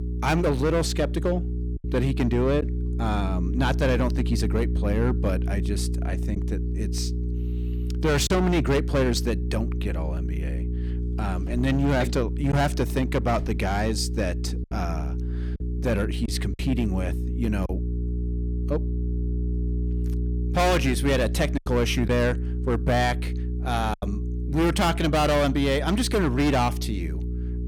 i'm a little skeptical that he can do it. Um, not that I don't think he's a great player, but I just I think that it's there are so many great players that don't get all NBA, um, and then you have I, to you have to think about the guys that uh, that are he's competing with. You know, oh, apologies, we had a technical issue there. We're back. Um, we were talking about all NBA. I'm just going to read off to you.